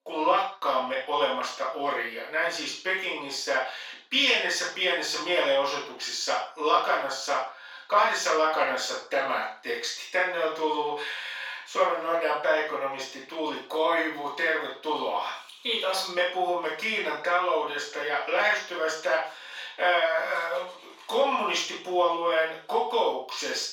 kun lakkaamme olemasta oria. Näin siis Pekingissä pienessä pienessä mielenosoituksessa lakanassa, kahdessa lakanassa tämä teksti. Tänne on tullut Suomen Nordian pääekonomisti Tuuli Koivu, tervetuloa. Kiitos. Me puhumme Kiinan taloudesta ja lähestyvästä ää, kommunistipuolueen